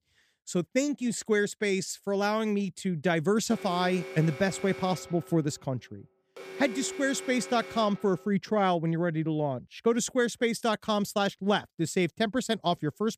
So thank you, Squarespace, for allowing me to diversify in the best way possible for this country. Head to squarespace.com for a free trial when you're ready to launch. Go to squarespace.com/left to save 10 percent off your